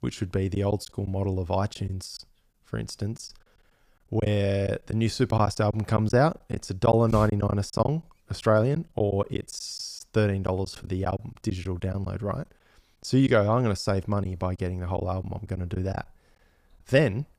which would be the old school model of iTunes, for instance, where the new superhighest album comes out. It's a $1.99 a song, Australian, or it's $13 for the album digital download, right? So you go, I'm going to save money by getting the whole album. I'm going to do that. Then